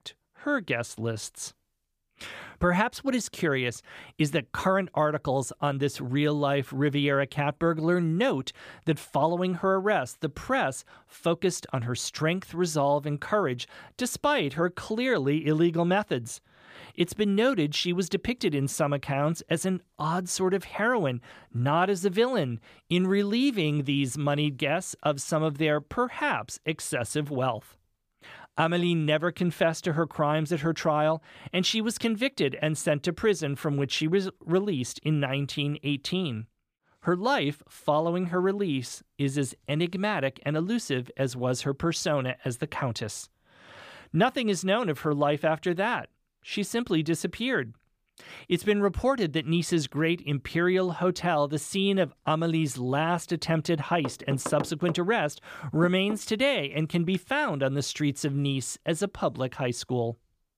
her guest lists. Perhaps what is curious is that current articles on this real life Riviera cat burglar note that following her arrest, the press focused on her strength, resolve, and courage, despite her clearly illegal methods. It's been noted she was depicted in some accounts as an odd sort of heroine, not as a villain, in relieving these moneyed guests of some of their perhaps excessive wealth. Amelie never confessed to her crimes at her trial, and she was convicted and sent to prison from which she was released in nineteen eighteen. Her life following her release is as enigmatic and elusive as was her persona as the Countess. Nothing is known of her life after that. She simply disappeared. It's been reported that Nice's great Imperial Hotel, the scene of Amelie's last attempted heist and subsequent arrest, remains today and can be found on the streets of Nice as a public high school.